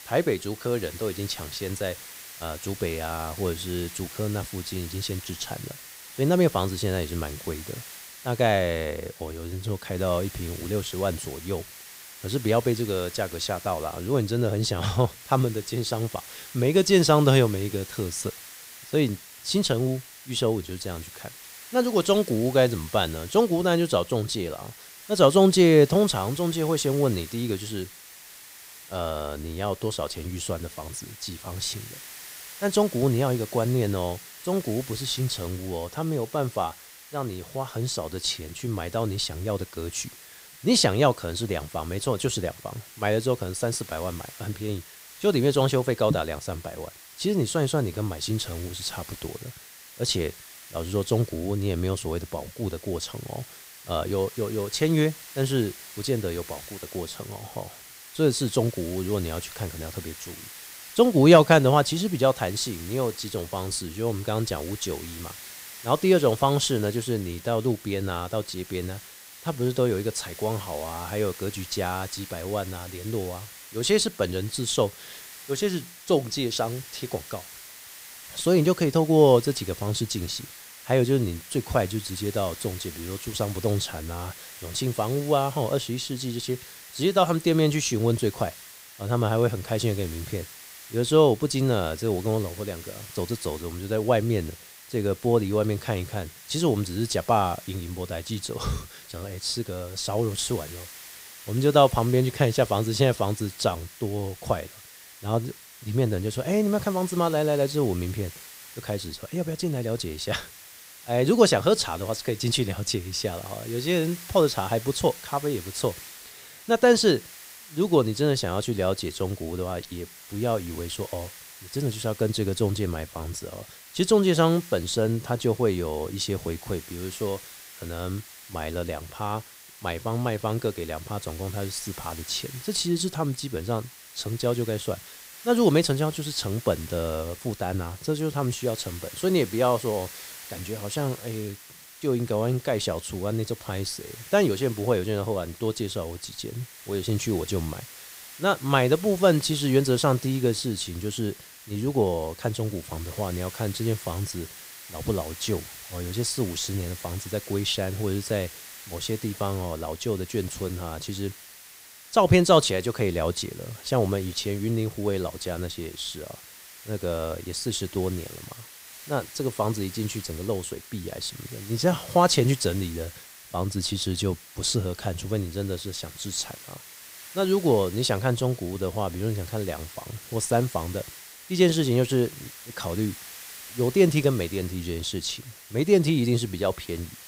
台北竹科人都已经抢先在呃竹北啊，或者是竹科那附近已经先置产了，所以那边房子现在也是蛮贵的。大概我、哦、有人说开到一瓶五六十万左右，可是不要被这个价格吓到了。如果你真的很想要他们的建商房，每一个建商都有每一个特色，所以新城屋预售我就这样去看。那如果中古屋该怎么办呢？中古当然就找中介了。那找中介，通常中介会先问你第一个就是，呃，你要多少钱预算的房子，几房型的？但中古屋你要一个观念哦，中古屋不是新城屋哦，它没有办法。让你花很少的钱去买到你想要的格局，你想要可能是两房，没错，就是两房，买了之后可能三四百万买很便宜，就里面装修费高达两三百万。其实你算一算，你跟买新成屋是差不多的。而且老实说，中古屋你也没有所谓的保固的过程哦、喔。呃，有有有签约，但是不见得有保固的过程哦。哈，这是中古屋，如果你要去看，可能要特别注意。中古要看的话，其实比较弹性，你有几种方式，就我们刚刚讲五九一嘛。然后第二种方式呢，就是你到路边啊，到街边啊，它不是都有一个采光好啊，还有格局佳，几百万啊，联络啊，有些是本人自售，有些是中介商贴广告，所以你就可以透过这几个方式进行。还有就是你最快就直接到中介，比如说住商不动产啊、永庆房屋啊、有二十一世纪这些，直接到他们店面去询问最快啊，他们还会很开心的给你名片。有的时候我不禁呢，这我跟我老婆两个走着走着，我们就在外面呢。这个玻璃外面看一看，其实我们只是假把隐形波带记者，想说，哎，吃个烧肉吃完之后，我们就到旁边去看一下房子，现在房子涨多快了。然后里面的人就说，哎，你们要看房子吗？来来来，这是我名片，就开始说，哎，要不要进来了解一下？哎，如果想喝茶的话，是可以进去了解一下了哈。有些人泡的茶还不错，咖啡也不错。那但是如果你真的想要去了解中国的话，也不要以为说哦。你真的就是要跟这个中介买房子哦、喔，其实中介商本身他就会有一些回馈，比如说可能买了两趴，买方卖方各给两趴，总共他是四趴的钱，这其实是他们基本上成交就该算。那如果没成交，就是成本的负担呐，这就是他们需要成本。所以你也不要说感觉好像哎，就应该万盖小厨啊，那这拍谁？但有些人不会，有些人会，多介绍我几间，我有兴趣我就买。那买的部分，其实原则上第一个事情就是，你如果看中古房的话，你要看这间房子老不老旧哦。有些四五十年的房子，在龟山或者是在某些地方哦，老旧的眷村哈、啊，其实照片照起来就可以了解了。像我们以前云林湖尾老家那些也是啊，那个也四十多年了嘛。那这个房子一进去，整个漏水、壁癌什么的，你这样花钱去整理的房子，其实就不适合看，除非你真的是想资产啊。那如果你想看中古屋的话，比如说你想看两房或三房的，第一件事情就是你考虑有电梯跟没电梯这件事情。没电梯一定是比较便宜